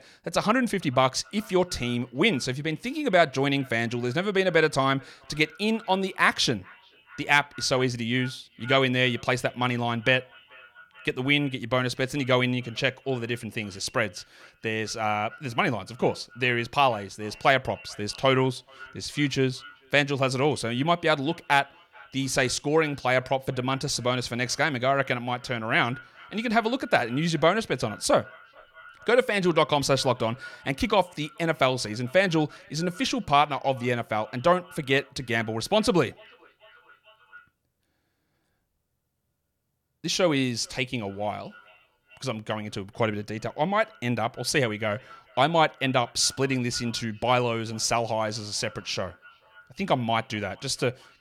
That's one hundred fifty bucks if your team wins. So if you've been thinking about joining FanDuel, there's never been a better time to get in on the action. The app is so easy to use. You go in there, you place that money line bet, get the win, get your bonus bets, and you go in and you can check all the different things. There's spreads, there's, uh, there's money lines, of course. There is parlays, there's player props, there's totals, there's futures. Fangil has it all. So you might be able to look at the, say, scoring player prop for DeMontis Sabonis for next game. I reckon it might turn around and you can have a look at that and use your bonus bets on it. So go to fangil.com slash locked on and kick off the NFL season. Fangil is an official partner of the NFL, and don't forget to gamble responsibly. This show is taking a while, because I'm going into quite a bit of detail I might end up or we'll see how we go. I might end up splitting this into Bylos and sell highs as a separate show. I think I might do that just to